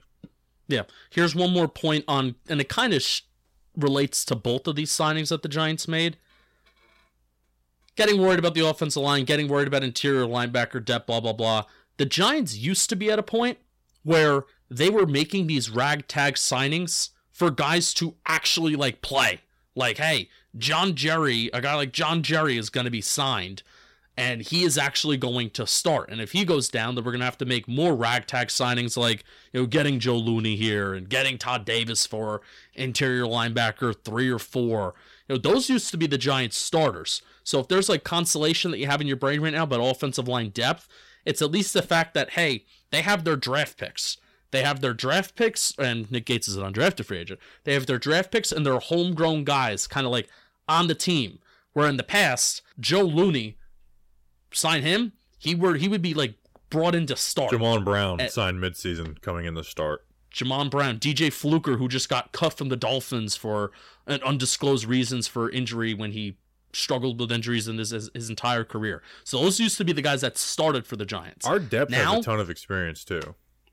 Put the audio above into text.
here's one more point on and it kind of sh- relates to both of these signings that the giants made getting worried about the offensive line getting worried about interior linebacker depth blah blah blah the giants used to be at a point where they were making these rag tag signings for guys to actually like play, like, hey, John Jerry, a guy like John Jerry is gonna be signed and he is actually going to start. And if he goes down, then we're gonna to have to make more ragtag signings, like, you know, getting Joe Looney here and getting Todd Davis for interior linebacker three or four. You know, those used to be the Giants starters. So if there's like consolation that you have in your brain right now about offensive line depth, it's at least the fact that, hey, they have their draft picks. They have their draft picks, and Nick Gates is an undrafted free agent. They have their draft picks, and they're homegrown guys kind of like on the team. Where in the past, Joe Looney signed him, he, were, he would be like brought in to start. Jamon Brown At, signed midseason coming in the start. Jamon Brown, DJ Fluker, who just got cut from the Dolphins for an undisclosed reasons for injury when he struggled with injuries in his, his entire career. So those used to be the guys that started for the Giants. Our depth now, has a ton of experience, too.